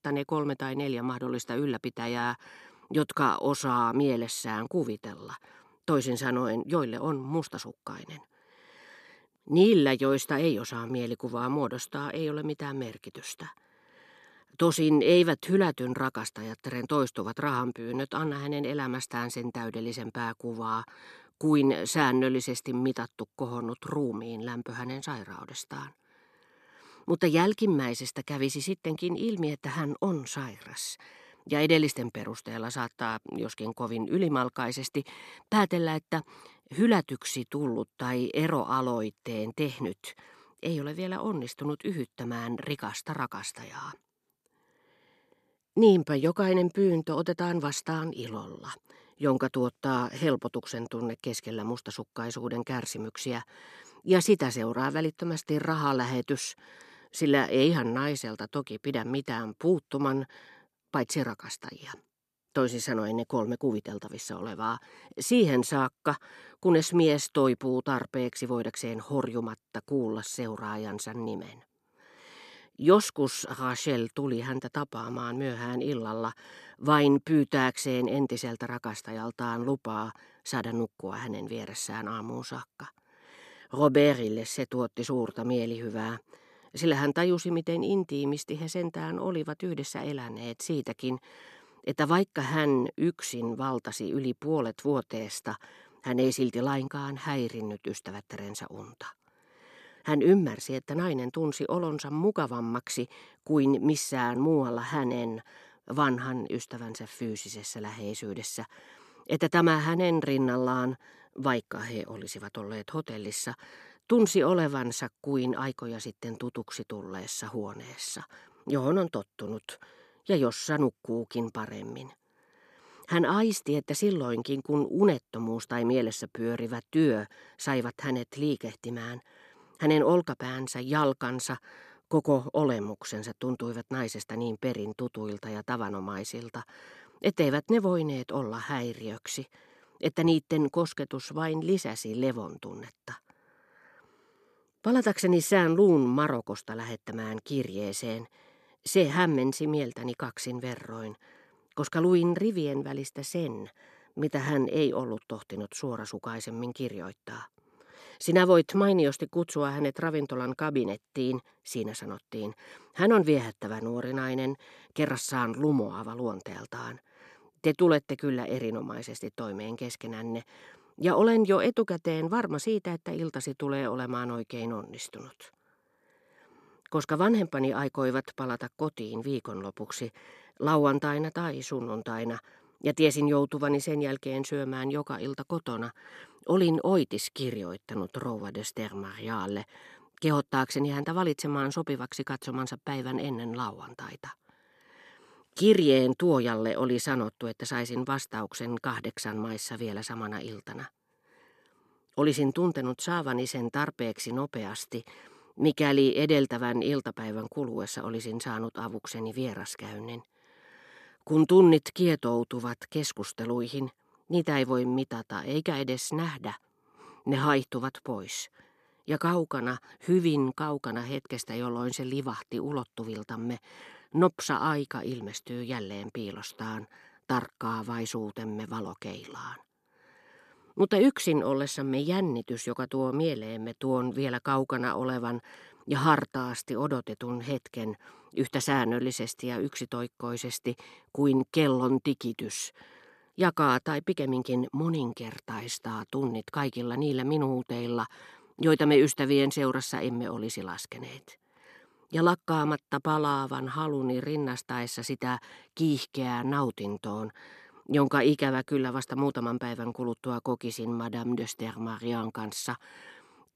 ne kolme tai neljä mahdollista ylläpitäjää, jotka osaa mielessään kuvitella. Toisin sanoen, joille on mustasukkainen. Niillä, joista ei osaa mielikuvaa muodostaa, ei ole mitään merkitystä. Tosin eivät hylätyn rakastajattaren toistuvat rahanpyynnöt anna hänen elämästään sen täydellisempää kuvaa kuin säännöllisesti mitattu kohonnut ruumiin lämpö hänen sairaudestaan. Mutta jälkimmäisestä kävisi sittenkin ilmi, että hän on sairas. Ja edellisten perusteella saattaa, joskin kovin ylimalkaisesti, päätellä, että hylätyksi tullut tai eroaloitteen tehnyt ei ole vielä onnistunut yhyttämään rikasta rakastajaa. Niinpä jokainen pyyntö otetaan vastaan ilolla, jonka tuottaa helpotuksen tunne keskellä mustasukkaisuuden kärsimyksiä, ja sitä seuraa välittömästi rahalähetys, sillä ei ihan naiselta toki pidä mitään puuttuman – paitsi rakastajia, toisin sanoen ne kolme kuviteltavissa olevaa, siihen saakka, kunnes mies toipuu tarpeeksi voidakseen horjumatta kuulla seuraajansa nimen. Joskus Rachel tuli häntä tapaamaan myöhään illalla, vain pyytääkseen entiseltä rakastajaltaan lupaa saada nukkua hänen vieressään aamuun saakka. Robertille se tuotti suurta mielihyvää, sillä hän tajusi, miten intiimisti he sentään olivat yhdessä eläneet siitäkin, että vaikka hän yksin valtasi yli puolet vuoteesta, hän ei silti lainkaan häirinnyt ystävättärensä unta. Hän ymmärsi, että nainen tunsi olonsa mukavammaksi kuin missään muualla hänen vanhan ystävänsä fyysisessä läheisyydessä, että tämä hänen rinnallaan, vaikka he olisivat olleet hotellissa, tunsi olevansa kuin aikoja sitten tutuksi tulleessa huoneessa, johon on tottunut ja jossa nukkuukin paremmin. Hän aisti, että silloinkin kun unettomuus tai mielessä pyörivä työ saivat hänet liikehtimään, hänen olkapäänsä, jalkansa, koko olemuksensa tuntuivat naisesta niin perin tutuilta ja tavanomaisilta, etteivät ne voineet olla häiriöksi, että niiden kosketus vain lisäsi levon tunnetta. Palatakseni Sään Luun Marokosta lähettämään kirjeeseen, se hämmensi mieltäni kaksin verroin, koska luin rivien välistä sen, mitä hän ei ollut tohtinut suorasukaisemmin kirjoittaa. Sinä voit mainiosti kutsua hänet ravintolan kabinettiin, siinä sanottiin. Hän on viehättävä nuorinainen, kerrassaan lumoava luonteeltaan. Te tulette kyllä erinomaisesti toimeen keskenänne. Ja olen jo etukäteen varma siitä, että iltasi tulee olemaan oikein onnistunut. Koska vanhempani aikoivat palata kotiin viikonlopuksi, lauantaina tai sunnuntaina, ja tiesin joutuvani sen jälkeen syömään joka ilta kotona, olin oitis kirjoittanut rouva Destermariaalle kehottaakseni häntä valitsemaan sopivaksi katsomansa päivän ennen lauantaita. Kirjeen tuojalle oli sanottu, että saisin vastauksen kahdeksan maissa vielä samana iltana. Olisin tuntenut saavani sen tarpeeksi nopeasti, mikäli edeltävän iltapäivän kuluessa olisin saanut avukseni vieraskäynnin. Kun tunnit kietoutuvat keskusteluihin, niitä ei voi mitata eikä edes nähdä. Ne haihtuvat pois, ja kaukana, hyvin kaukana hetkestä, jolloin se livahti ulottuviltamme, nopsa aika ilmestyy jälleen piilostaan tarkkaavaisuutemme valokeilaan. Mutta yksin ollessamme jännitys, joka tuo mieleemme tuon vielä kaukana olevan ja hartaasti odotetun hetken yhtä säännöllisesti ja yksitoikkoisesti kuin kellon tikitys, jakaa tai pikemminkin moninkertaistaa tunnit kaikilla niillä minuuteilla, joita me ystävien seurassa emme olisi laskeneet. Ja lakkaamatta palaavan haluni rinnastaessa sitä kiihkeää nautintoon, jonka ikävä kyllä vasta muutaman päivän kuluttua kokisin Madame d'Estermarian kanssa,